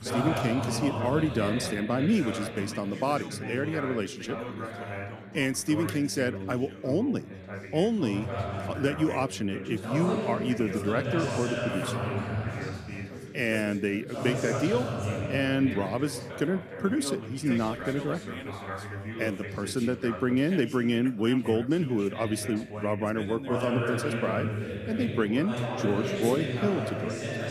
Stephen King because he had already done Stand By Me, which is based on the body. So they already had a relationship. And Stephen King said, I will only, only let you option it if you are either the director or the producer. And they make that deal, and Rob is going to produce it. He's not going to direct it. And the person that they bring in, they bring in William Goldman, who would obviously Rob Reiner work with on The Princess Bride, and they bring in George Roy Hill to direct.